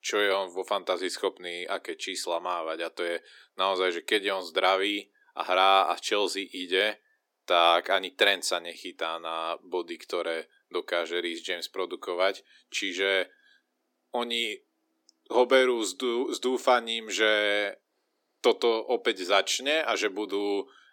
čo je on vo fantasy schopný, aké čísla mávať. A to je naozaj, že keď je on zdravý a hrá a Chelsea ide tak ani trend sa nechytá na body, ktoré dokáže Rhys James produkovať. Čiže oni ho berú s, dúf- s dúfaním, že toto opäť začne a že budú